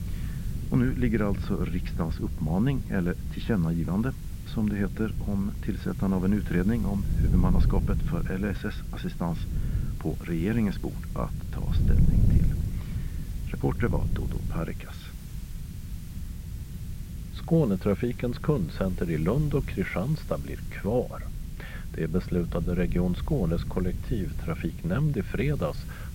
Och nu ligger alltså riksdagens uppmaning, eller tillkännagivande, som det heter, om tillsättan av en utredning om skapat för LSS assistans på regeringens bord att ta ställning till. Reporter var Dodo Perikas. Skånetrafikens kundcenter i Lund och Kristianstad blir kvar. Det beslutade Region Skånes kollektivtrafiknämnd i fredags